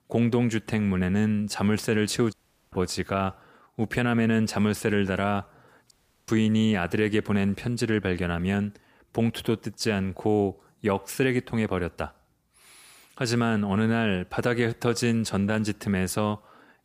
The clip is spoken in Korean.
공동주택문에는 자물쇠를 채우지 아버지가 우편함에는 자물쇠를 달아 전 부인이 아들에게 보낸 편지를 발견하면 봉투도 뜯지 않고 역 쓰레기통에 버렸다. 하지만 어느 날 바닥에 흩어진 전단지 틈에서